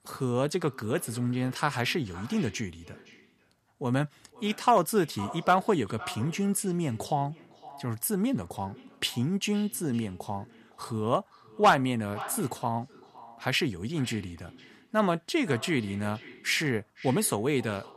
和这个格子中间它还是有一定的距离的。我们一套字体一般会有个平均字面框，就是字面的框。平均字面框和外面的字框还是有一定距离的。那么这个距离呢，是我们所谓的